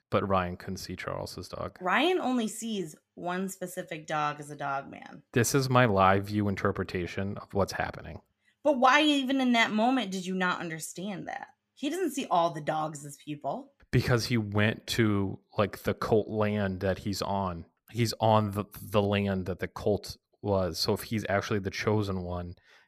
but ryan couldn't see charles's dog ryan only sees one specific dog as a dog man this is my live view interpretation of what's happening but why even in that moment did you not understand that he doesn't see all the dogs as people. because he went to like the cult land that he's on. He's on the, the land that the cult was. So if he's actually the chosen one,